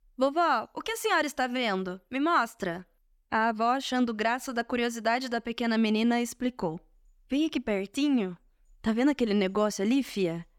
Vovó, o que a senhora está vendo? Me mostra! A avó, achando graça da curiosidade da pequena menina, explicou: Vem aqui pertinho. Tá vendo aquele negócio ali, fia?